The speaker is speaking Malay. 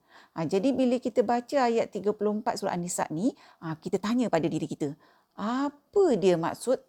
Ha, jadi bila kita baca ayat 34 surah An-Nisa ni, ha, kita tanya pada diri kita, apa dia maksud